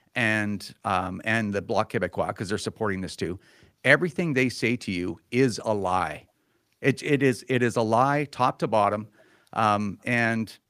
and um and the bloc quebecois because they're supporting this too everything they say to you is a lie it, it, is, it is a lie top to bottom um, and